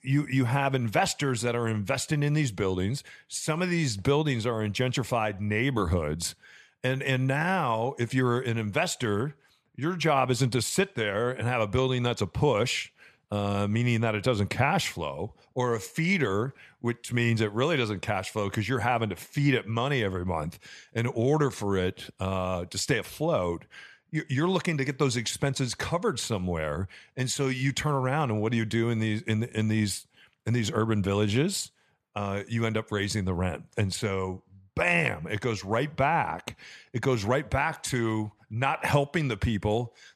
you you have investors that are investing in these buildings some of these buildings are in gentrified neighborhoods and and now if you're an investor your job isn't to sit there and have a building that's a push uh, meaning that it doesn't cash flow or a feeder which means it really doesn't cash flow because you're having to feed it money every month in order for it uh, to stay afloat you're looking to get those expenses covered somewhere and so you turn around and what do you do in these in, in these in these urban villages uh, you end up raising the rent and so bam it goes right back it goes right back to not helping the people